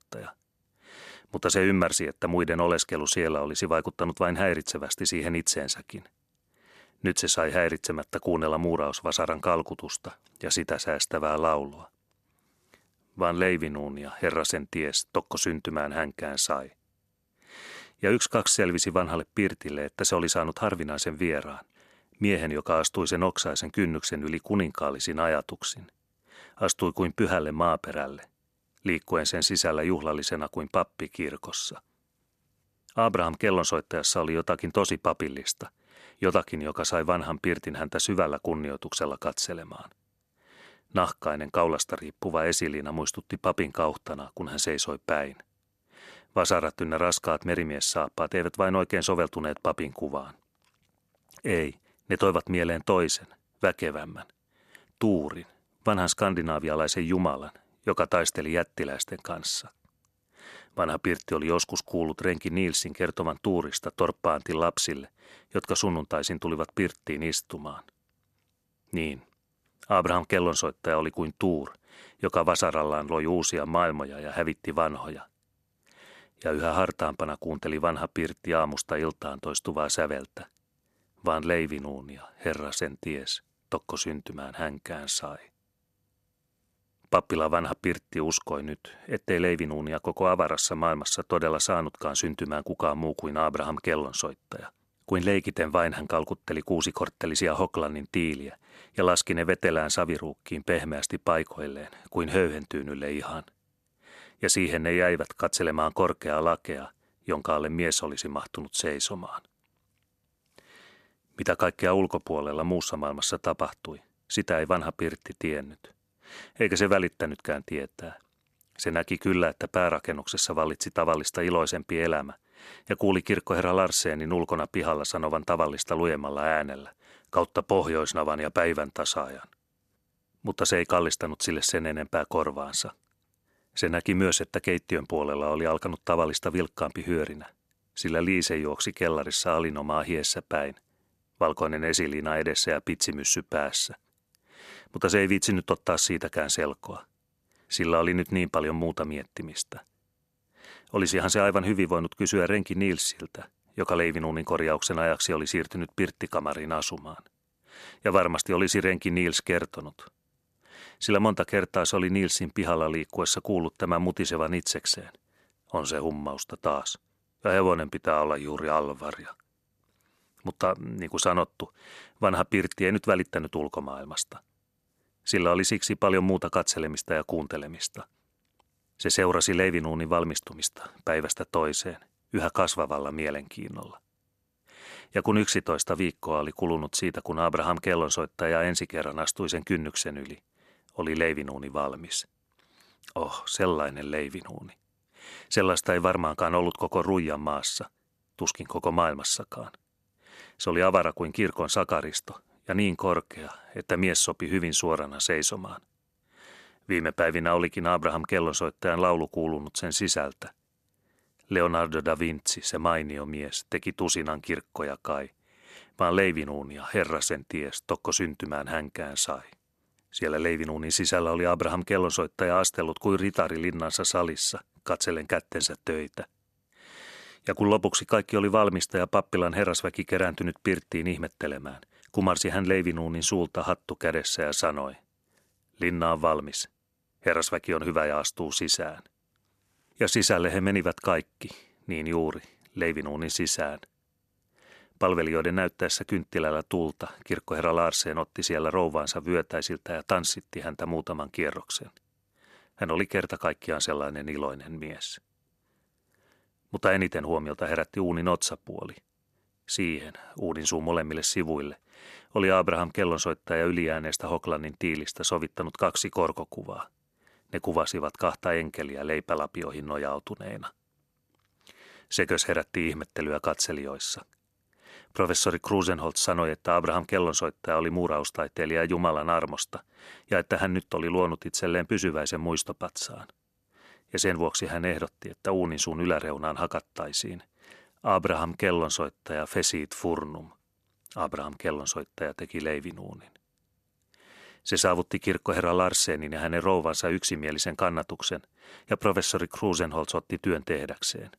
mutta se ymmärsi, että muiden oleskelu siellä olisi vaikuttanut vain häiritsevästi siihen itseensäkin. Nyt se sai häiritsemättä kuunnella muurausvasaran kalkutusta ja sitä säästävää laulua. Vaan leivinuun ja herra sen ties tokko syntymään hänkään sai. Ja yksi kaksi selvisi vanhalle pirtille, että se oli saanut harvinaisen vieraan, miehen, joka astui sen oksaisen kynnyksen yli kuninkaallisin ajatuksin. Astui kuin pyhälle maaperälle, liikkuen sen sisällä juhlallisena kuin pappi kirkossa. Abraham kellonsoittajassa oli jotakin tosi papillista, jotakin, joka sai vanhan pirtin häntä syvällä kunnioituksella katselemaan. Nahkainen, kaulasta riippuva esiliina muistutti papin kauhtana, kun hän seisoi päin. Vasarat ynnä raskaat merimies eivät vain oikein soveltuneet papin kuvaan. Ei, ne toivat mieleen toisen, väkevämmän, tuurin, vanhan skandinaavialaisen jumalan, joka taisteli jättiläisten kanssa. Vanha Pirtti oli joskus kuullut Renki Nilsin kertovan tuurista torppaantin lapsille, jotka sunnuntaisin tulivat Pirttiin istumaan. Niin, Abraham kellonsoittaja oli kuin tuur, joka vasarallaan loi uusia maailmoja ja hävitti vanhoja. Ja yhä hartaampana kuunteli vanha Pirtti aamusta iltaan toistuvaa säveltä. Vaan leivinuunia, herra sen ties, tokko syntymään hänkään sai. Pappila vanha Pirtti uskoi nyt, ettei leivinuunia koko avarassa maailmassa todella saanutkaan syntymään kukaan muu kuin Abraham kellonsoittaja. Kuin leikiten vain hän kalkutteli kuusikorttelisia Hoklannin tiiliä ja laski ne vetelään saviruukkiin pehmeästi paikoilleen, kuin höyhentyynylle ihan. Ja siihen ne jäivät katselemaan korkeaa lakea, jonka alle mies olisi mahtunut seisomaan. Mitä kaikkea ulkopuolella muussa maailmassa tapahtui, sitä ei vanha Pirtti tiennyt eikä se välittänytkään tietää. Se näki kyllä, että päärakennuksessa vallitsi tavallista iloisempi elämä, ja kuuli kirkkoherra larseenin ulkona pihalla sanovan tavallista luemalla äänellä, kautta pohjoisnavan ja päivän tasaajan. Mutta se ei kallistanut sille sen enempää korvaansa. Se näki myös, että keittiön puolella oli alkanut tavallista vilkkaampi hyörinä, sillä Liise juoksi kellarissa alinomaa hiessä päin, valkoinen esiliina edessä ja pitsimyssy päässä mutta se ei viitsi nyt ottaa siitäkään selkoa. Sillä oli nyt niin paljon muuta miettimistä. Olisihan se aivan hyvin voinut kysyä Renki Nilsiltä, joka leivinuunin korjauksen ajaksi oli siirtynyt pirttikamariin asumaan. Ja varmasti olisi Renki Nils kertonut. Sillä monta kertaa se oli Nilsin pihalla liikkuessa kuullut tämän mutisevan itsekseen. On se hummausta taas. Ja hevonen pitää olla juuri alvarja. Mutta niin kuin sanottu, vanha pirtti ei nyt välittänyt ulkomaailmasta sillä oli siksi paljon muuta katselemista ja kuuntelemista. Se seurasi leivinuunin valmistumista päivästä toiseen, yhä kasvavalla mielenkiinnolla. Ja kun yksitoista viikkoa oli kulunut siitä, kun Abraham kellonsoittaja ensi kerran astui sen kynnyksen yli, oli leivinuuni valmis. Oh, sellainen leivinuuni. Sellaista ei varmaankaan ollut koko ruijan maassa, tuskin koko maailmassakaan. Se oli avara kuin kirkon sakaristo, ja niin korkea, että mies sopi hyvin suorana seisomaan. Viime päivinä olikin Abraham kellonsoittajan laulu kuulunut sen sisältä. Leonardo da Vinci, se mainio mies, teki tusinan kirkkoja kai. Vaan leivinuunia herrasen ties tokko syntymään hänkään sai. Siellä leivinuunin sisällä oli Abraham kellonsoittaja astellut kuin ritari linnansa salissa, katsellen kättensä töitä. Ja kun lopuksi kaikki oli valmista ja pappilan herrasväki kerääntynyt pirttiin ihmettelemään, kumarsi hän leivinuunin suulta hattu kädessä ja sanoi, Linna on valmis, herrasväki on hyvä ja astuu sisään. Ja sisälle he menivät kaikki, niin juuri, leivinuunin sisään. Palvelijoiden näyttäessä kynttilällä tulta, kirkkoherra Larsen otti siellä rouvaansa vyötäisiltä ja tanssitti häntä muutaman kierroksen. Hän oli kertakaikkiaan sellainen iloinen mies mutta eniten huomiota herätti uunin otsapuoli. Siihen, uunin suun molemmille sivuille, oli Abraham kellonsoittaja yliääneestä Hoklannin tiilistä sovittanut kaksi korkokuvaa. Ne kuvasivat kahta enkeliä leipälapioihin nojautuneena. Sekös herätti ihmettelyä katselijoissa. Professori Krusenholt sanoi, että Abraham kellonsoittaja oli muuraustaiteilija Jumalan armosta ja että hän nyt oli luonut itselleen pysyväisen muistopatsaan ja sen vuoksi hän ehdotti, että uunin suun yläreunaan hakattaisiin. Abraham kellonsoittaja fesit furnum. Abraham kellonsoittaja teki leivinuunin. Se saavutti kirkkoherra Larsenin ja hänen rouvansa yksimielisen kannatuksen, ja professori Krusenholz otti työn tehdäkseen.